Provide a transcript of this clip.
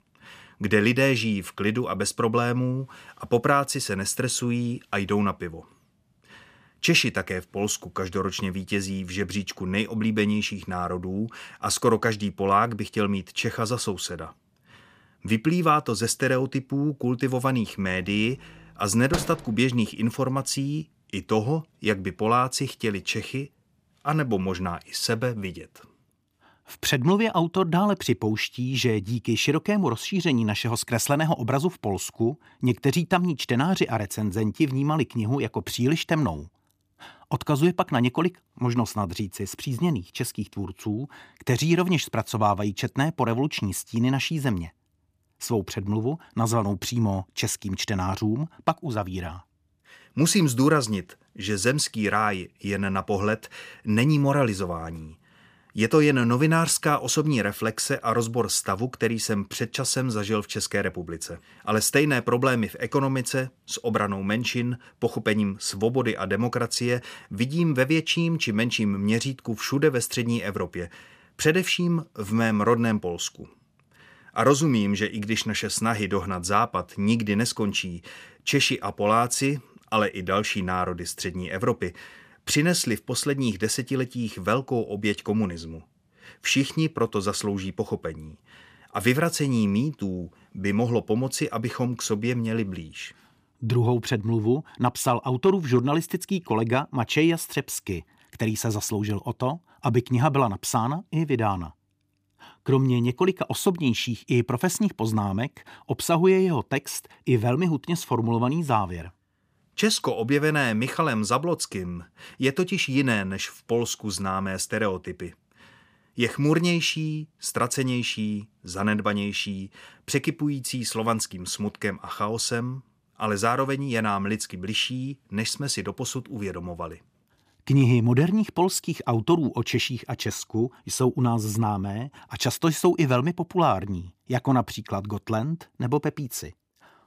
Kde lidé žijí v klidu a bez problémů a po práci se nestresují a jdou na pivo. Češi také v Polsku každoročně vítězí v žebříčku nejoblíbenějších národů a skoro každý Polák by chtěl mít Čecha za souseda. Vyplývá to ze stereotypů kultivovaných médií a z nedostatku běžných informací i toho, jak by Poláci chtěli Čechy, anebo možná i sebe vidět. V předmluvě autor dále připouští, že díky širokému rozšíření našeho zkresleného obrazu v Polsku někteří tamní čtenáři a recenzenti vnímali knihu jako příliš temnou. Odkazuje pak na několik, možnost snad říci, zpřízněných českých tvůrců, kteří rovněž zpracovávají četné porevoluční stíny naší země. Svou předmluvu, nazvanou přímo českým čtenářům, pak uzavírá. Musím zdůraznit, že zemský ráj jen na pohled není moralizování, je to jen novinářská osobní reflexe a rozbor stavu, který jsem předčasem zažil v České republice. Ale stejné problémy v ekonomice s obranou menšin, pochopením svobody a demokracie vidím ve větším či menším měřítku všude ve střední Evropě, především v mém rodném Polsku. A rozumím, že i když naše snahy dohnat západ nikdy neskončí, Češi a Poláci, ale i další národy střední Evropy přinesli v posledních desetiletích velkou oběť komunismu. Všichni proto zaslouží pochopení. A vyvracení mýtů by mohlo pomoci, abychom k sobě měli blíž. Druhou předmluvu napsal autorův žurnalistický kolega Mačeja Střepsky, který se zasloužil o to, aby kniha byla napsána i vydána. Kromě několika osobnějších i profesních poznámek obsahuje jeho text i velmi hutně sformulovaný závěr. Česko objevené Michalem Zablockým je totiž jiné než v Polsku známé stereotypy. Je chmurnější, ztracenější, zanedbanější, překypující slovanským smutkem a chaosem, ale zároveň je nám lidsky bližší, než jsme si doposud uvědomovali. Knihy moderních polských autorů o Češích a Česku jsou u nás známé a často jsou i velmi populární, jako například Gotland nebo Pepíci.